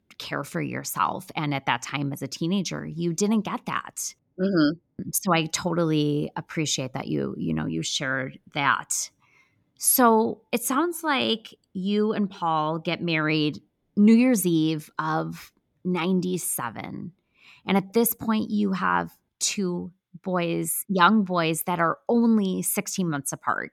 Care for yourself. And at that time, as a teenager, you didn't get that. Mm -hmm. So I totally appreciate that you, you know, you shared that. So it sounds like you and Paul get married New Year's Eve of 97. And at this point, you have two boys, young boys, that are only 16 months apart.